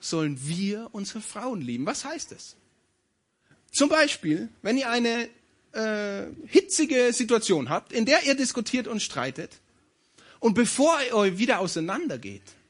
sollen wir unsere Frauen lieben. Was heißt es? Zum Beispiel, wenn ihr eine äh, hitzige Situation habt, in der ihr diskutiert und streitet, und bevor ihr euch wieder auseinandergeht,